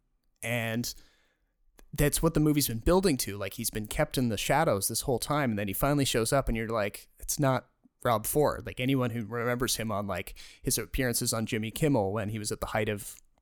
and that's what the movie's been building to like he's been kept in the shadows this whole time and then he finally shows up and you're like it's not Rob Ford like anyone who remembers him on like his appearances on Jimmy Kimmel when he was at the height of